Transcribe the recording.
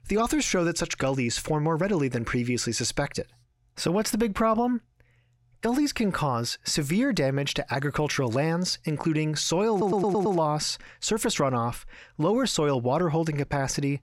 the authors show that such gullies form more readily than previously suspected so what's the big problem gullies can cause severe damage to agricultural lands including soil loss surface runoff lower soil water holding capacity